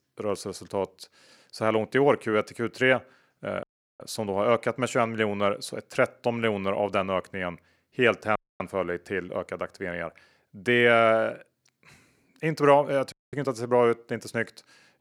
rörelseresultat så här långt i år, Q1 till Q3. Som då har ökat med 21 miljoner, så är 13 miljoner av den ökningen helt hänförlig till ökade aktiveringar. Det är inte bra, jag tycker inte att det ser bra ut, det är inte snyggt.